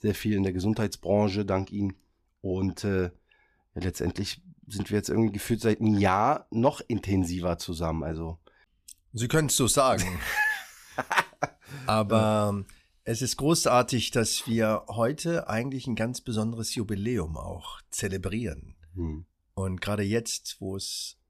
sehr viel in der Gesundheitsbranche dank Ihnen. Und äh, letztendlich sind wir jetzt irgendwie gefühlt seit einem Jahr noch intensiver zusammen. Also Sie können es so sagen. Aber es ist großartig, dass wir heute eigentlich ein ganz besonderes Jubiläum auch zelebrieren. Hm. Und gerade jetzt, wo es